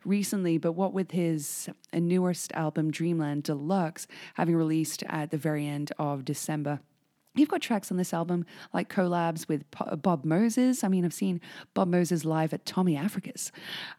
recently, but what with his newest album, Dreamland Deluxe, having released at the very end of December? you've got tracks on this album like collabs with bob moses i mean i've seen bob moses live at tommy africa's